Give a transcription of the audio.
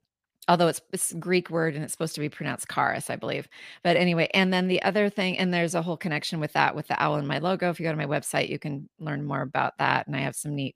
although it's this Greek word and it's supposed to be pronounced Charis, I believe. But anyway, and then the other thing and there's a whole connection with that with the owl in my logo. If you go to my website, you can learn more about that and I have some neat